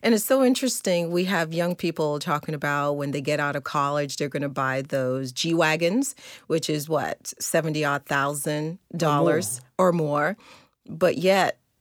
and it's so interesting we have young people talking about when they get out of college they're going to buy those g wagons which is what 70 odd thousand dollars or more but yet